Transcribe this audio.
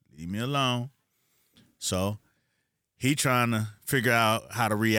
Leave me alone So he trying to figure out How to